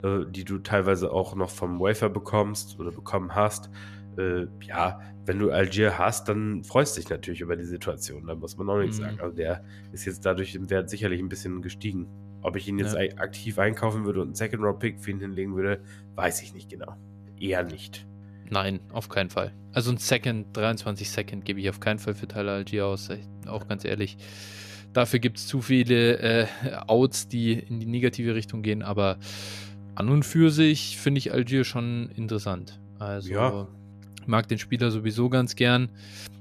äh, die du teilweise auch noch vom Wafer bekommst oder bekommen hast. Äh, ja, wenn du Algier hast, dann freust du dich natürlich über die Situation. Da muss man auch nichts mhm. sagen. Also der ist jetzt dadurch im Wert sicherlich ein bisschen gestiegen. Ob ich ihn jetzt ja. a- aktiv einkaufen würde und Second row Pick für ihn hinlegen würde, weiß ich nicht genau. Eher nicht. Nein, auf keinen Fall. Also ein Second, 23 Second gebe ich auf keinen Fall für Tyler Algier aus, auch ganz ehrlich. Dafür gibt es zu viele äh, Outs, die in die negative Richtung gehen, aber an und für sich finde ich Algier schon interessant. Also ja. mag den Spieler sowieso ganz gern.